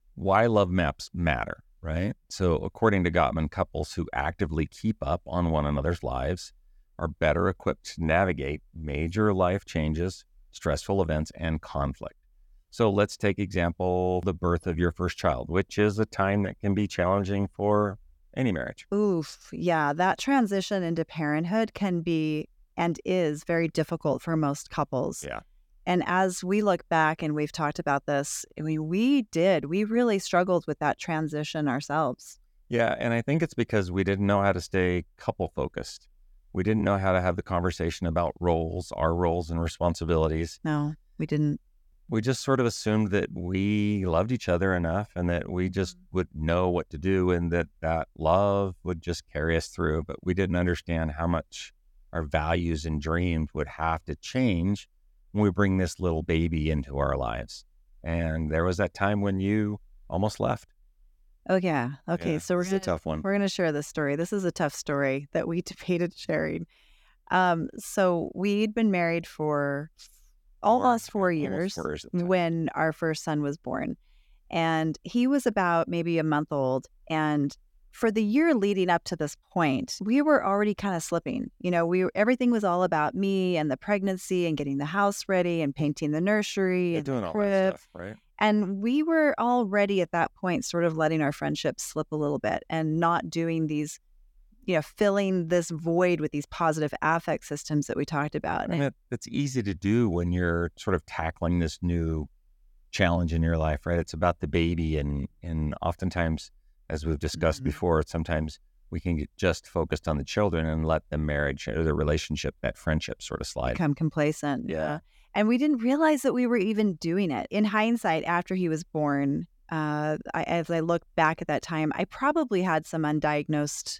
why love maps matter, right? So, according to Gottman couples who actively keep up on one another's lives are better equipped to navigate major life changes, stressful events and conflict. So, let's take example the birth of your first child, which is a time that can be challenging for any marriage. Oof, yeah, that transition into parenthood can be and is very difficult for most couples. Yeah. And as we look back and we've talked about this, I mean, we did, we really struggled with that transition ourselves. Yeah. And I think it's because we didn't know how to stay couple focused. We didn't know how to have the conversation about roles, our roles and responsibilities. No, we didn't. We just sort of assumed that we loved each other enough and that we just would know what to do and that that love would just carry us through. But we didn't understand how much our values and dreams would have to change we bring this little baby into our lives. And there was that time when you almost left. Oh yeah. Okay. Yeah, so we're we're gonna, a tough one. we're gonna share this story. This is a tough story that we debated sharing. Um so we'd been married for all almost, four almost four years of when our first son was born. And he was about maybe a month old and for the year leading up to this point, we were already kind of slipping. You know, we were, everything was all about me and the pregnancy and getting the house ready and painting the nursery yeah, and doing the crib. all that stuff, right? And we were already at that point, sort of letting our friendships slip a little bit and not doing these, you know, filling this void with these positive affect systems that we talked about. And and it, it's easy to do when you're sort of tackling this new challenge in your life, right? It's about the baby and and oftentimes as we've discussed mm-hmm. before sometimes we can get just focused on the children and let the marriage or the relationship that friendship sort of slide become complacent yeah and we didn't realize that we were even doing it in hindsight after he was born uh I, as i look back at that time i probably had some undiagnosed